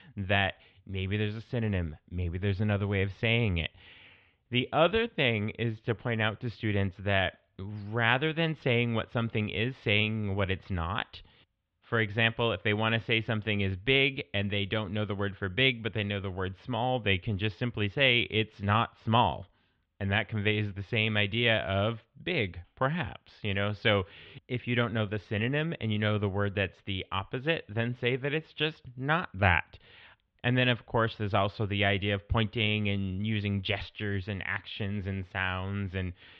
that maybe there's a synonym maybe there's another way of saying it the other thing is to point out to students that rather than saying what something is, saying what it's not. For example, if they want to say something is big and they don't know the word for big but they know the word small, they can just simply say it's not small. And that conveys the same idea of big perhaps, you know. So if you don't know the synonym and you know the word that's the opposite, then say that it's just not that. And then of course there's also the idea of pointing and using gestures and actions and sounds and